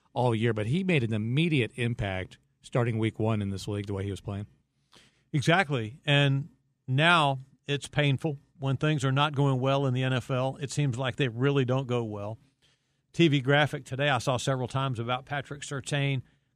all year, but he made an immediate impact starting week one in this league the way he was playing. Exactly, and now it's painful when things are not going well in the NFL. It seems like they really don't go well. TV graphic today I saw several times about Patrick Sertain,